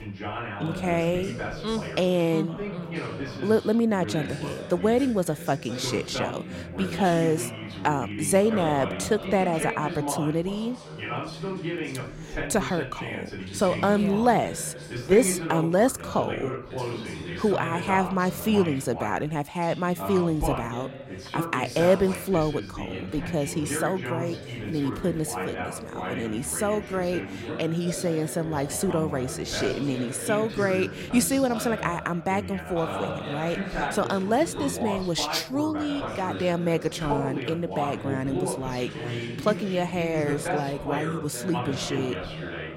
Okay. Mm-hmm. And mm-hmm. Let, let me not jump ahead. The wedding was a fucking shit show because um, Zaynab took that as an opportunity to hurt Cole. So, unless yeah. this, unless Cole, who I have my feelings about and have had my feelings about, I've, I ebb and flow with Cole because he's so great, and then he putting his foot in his mouth, and then he's so great, and he's saying some like pseudo racist shit, and then he's so great. You see what I'm saying? Like I, I'm back and forth with him, right? So unless this man was truly goddamn Megatron in the background and was like plucking your hairs like while you were sleeping, shit.